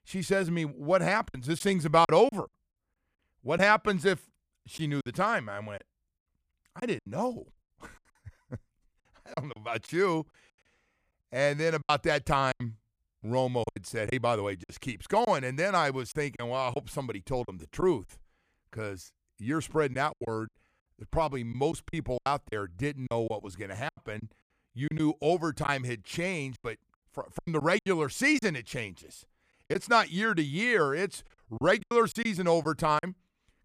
She says to me, What happens? This thing's about over. What happens if she knew the time? I went, I didn't know. I don't know about you. And then about that time, Romo had said, Hey, by the way, just keeps going. And then I was thinking, Well, I hope somebody told him the truth because you're spreading that word that probably most people out there didn't know what was going to happen. You knew overtime had changed, but fr- from the regular season, it changes. It's not year to year, it's regular season overtime